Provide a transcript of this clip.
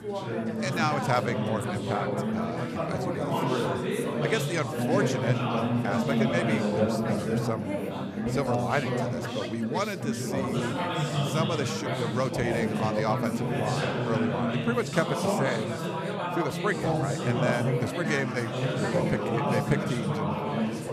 and now it's having more of an impact uh, you know as you go through i guess the unfortunate aspect and maybe there's you know there's some silver lining to this but we wanted to see some of the, sh- the rotating on the offensive line early on. They pretty much kept it the same through the spring game, right? And then the spring game, they you know, they picked they picked teams and